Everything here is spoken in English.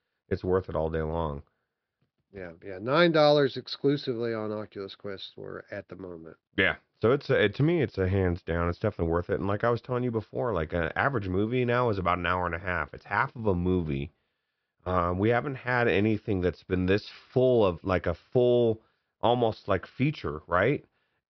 it's worth it all day long yeah, yeah nine dollars exclusively on oculus quest for at the moment yeah so it's a, it, to me it's a hands down it's definitely worth it and like i was telling you before like an average movie now is about an hour and a half it's half of a movie uh, we haven't had anything that's been this full of like a full almost like feature right